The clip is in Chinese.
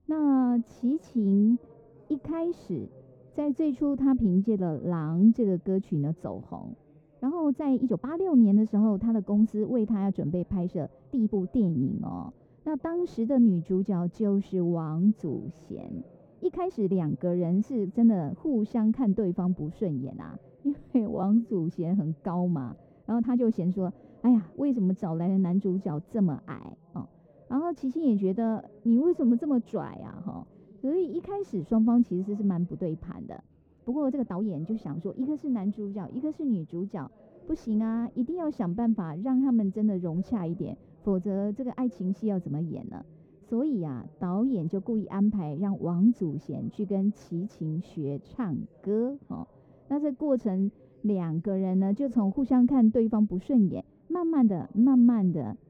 那齐秦一开始。在最初，他凭借了《狼》这个歌曲呢走红，然后在一九八六年的时候，他的公司为他要准备拍摄第一部电影哦。那当时的女主角就是王祖贤。一开始两个人是真的互相看对方不顺眼啊，因为王祖贤很高嘛，然后他就嫌说：“哎呀，为什么找来的男主角这么矮？”哦，然后齐星也觉得：“你为什么这么拽呀、啊？”哈、哦。所以一开始双方其实是蛮不对盘的，不过这个导演就想说，一个是男主角，一个是女主角，不行啊，一定要想办法让他们真的融洽一点，否则这个爱情戏要怎么演呢？所以啊，导演就故意安排让王祖贤去跟齐秦学唱歌哦。那这过程两个人呢，就从互相看对方不顺眼，慢慢的、慢慢的